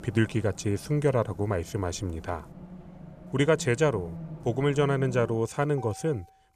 비둘기같이 순결하라고 말씀하십니다. 우리가 제자로 복음을 전하는 자로 사는 것은